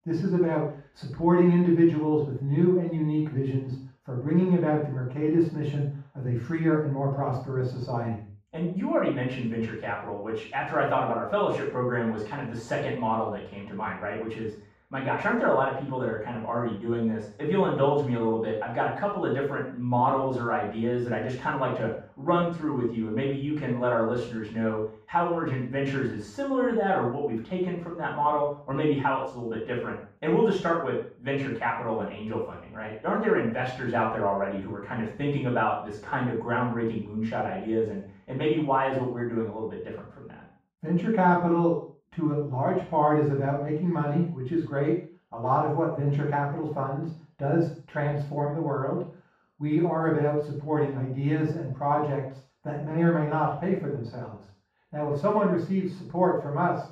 this is about supporting individuals with new and unique visions for bringing about the mercatus mission of a freer and more prosperous society and you already mentioned venture capital which after i thought about our fellowship program was kind of the second model that came to mind right which is my gosh aren't there a lot of people that are kind of already doing this if you'll indulge me a little bit i've got a couple of different models or ideas that i I'd just kind of like to run through with you and maybe you can let our listeners know how emergent ventures is similar to that or what we've taken from that model or maybe how it's a little bit different and we'll just start with venture capital and angel funding right aren't there investors out there already who are kind of thinking about this kind of groundbreaking moonshot ideas and, and maybe why is what we're doing a little bit different from that venture capital to a large part is about making money which is great a lot of what venture capital funds does transform the world we are about supporting ideas and projects that may or may not pay for themselves now if someone receives support from us